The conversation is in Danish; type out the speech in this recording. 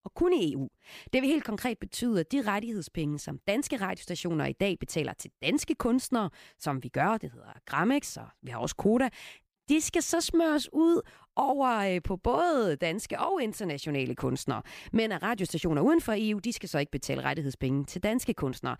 og kun i EU. Det vil helt konkret betyde, at de rettighedspenge, som danske radiostationer i dag betaler til danske kunstnere, som vi gør, det hedder Gramex, og vi har også Koda, de skal så smøres ud over på både danske og internationale kunstnere. Men at radiostationer uden for EU, de skal så ikke betale rettighedspenge til danske kunstnere.